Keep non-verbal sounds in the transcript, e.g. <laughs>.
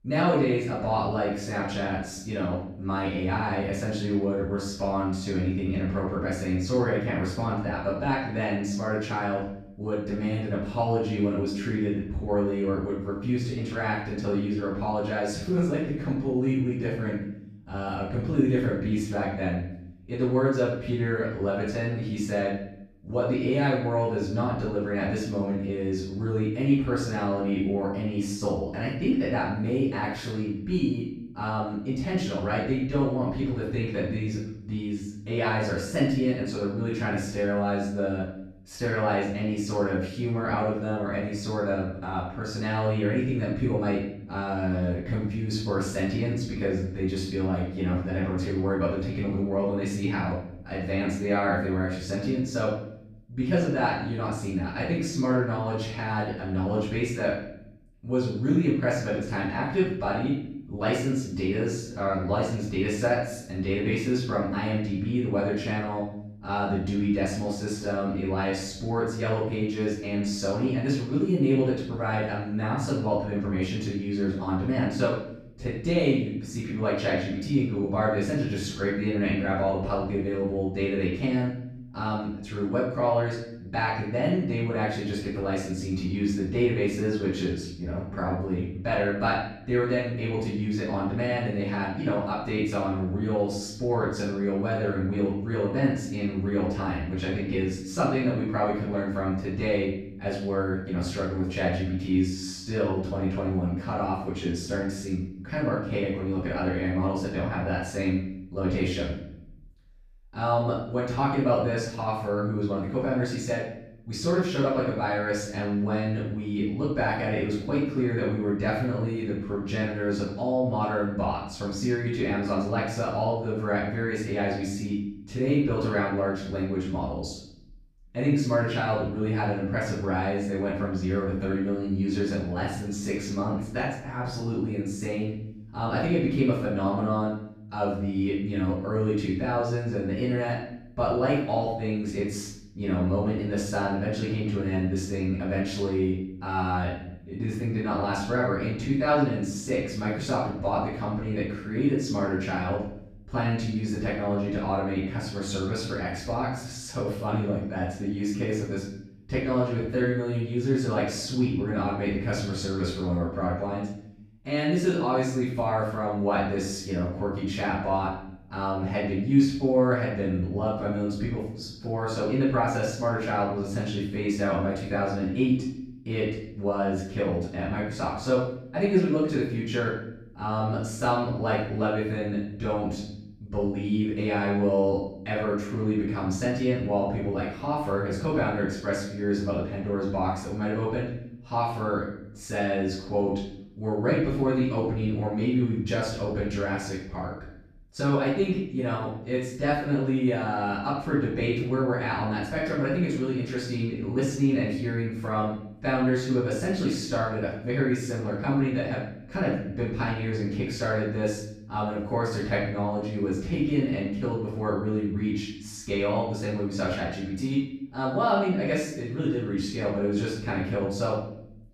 Nowadays, a bot like Snapchat's, you know, my AI essentially would respond to anything inappropriate by saying, sorry, I can't respond to that. But back then, smarter child would demand an apology when it was treated poorly or it would refuse to interact until the user apologized. <laughs> it was like a completely different, uh, a completely different beast back then. In the words of Peter Levitin, he said, what the AI world is not delivering at this moment is really any personality or any soul and I think that that may actually be um, intentional, right They don't want people to think that these these AIs are sentient and so they're really trying to sterilize the sterilize any sort of humor out of them or any sort of uh, personality or anything that people might uh, confuse for sentience because they just feel like you know then everyone's gonna be worried about them taking over the world when they see how advanced they are if they were actually sentient so, because of that, you're not seeing that. I think Smarter Knowledge had a knowledge base that was really impressive at its time. Active Buddy licensed datas or licensed data sets and databases from IMDb, the Weather Channel, uh, the Dewey Decimal System, Elias Sports, Yellow Pages, and Sony. And this really enabled it to provide a massive wealth of information to the users on demand. So today, you see people like ChatGPT and Google Bar, They essentially just scrape the internet and grab all the publicly available data they can. Um, through web crawlers back then they would actually just get the licensing to use the databases which is you know probably better but they were then able to use it on demand and they had you know updates on real sports and real weather and real, real events in real time which i think is something that we probably could learn from today as we're you know struggling with chat gpt's still 2021 cutoff which is starting to seem kind of archaic when you look at other ai models that don't have that same limitation um, When talking about this, Hoffer, who was one of the co founders, he said, We sort of showed up like a virus. And when we look back at it, it was quite clear that we were definitely the progenitors of all modern bots, from Siri to Amazon's Alexa, all of the ver- various AIs we see today built around large language models. I think Smarter Child really had an impressive rise. They went from zero to 30 million users in less than six months. That's absolutely insane. Um, I think it became a phenomenon of the you know early 2000s and the internet but like all things it's you know moment in the sun eventually came to an end this thing eventually uh this thing did not last forever in 2006 microsoft bought the company that created smarter child planning to use the technology to automate customer service for xbox it's so funny like that's the use case of this technology with 30 million users they're like sweet we're going to automate the customer service for one of our product lines and this is obviously far from what this, you know, quirky chatbot um, had been used for, had been loved by millions of people f- for. So in the process, Smarter Child was essentially phased out. And by 2008, it was killed at Microsoft. So I think as we look to the future, um, some like Levithan don't believe AI will ever truly become sentient. While people like Hoffer, his co-founder, expressed fears about the Pandora's box that we might have opened. Hoffer says, quote, we're right before the opening, or maybe we've just opened Jurassic Park. So I think, you know, it's definitely uh, up for debate where we're at on that spectrum, but I think it's really interesting listening and hearing from founders who have essentially started a very similar company that have kind of been pioneers and kickstarted this. Um, and of course, their technology was taken and killed before it really reached scale, the same way we saw ChatGPT. Um, well, I mean, I guess it really did reach scale, but it was just kind of killed. So.